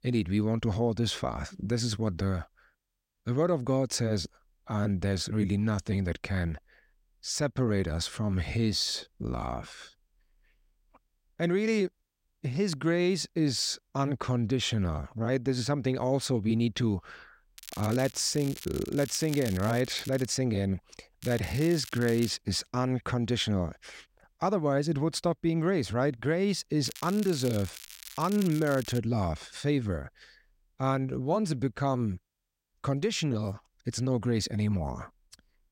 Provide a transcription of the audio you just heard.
indeed, we want to hold this fast. this is what the the Word of God says, and there's really nothing that can separate us from his love. And really, his grace is unconditional, right? This is something also we need to uh let's sing let's sing in, right? Let it sing in that His grace is unconditional otherwise it would stop being grace right grace is undeserved unmerited love favor and once it become conditional it's no grace anymore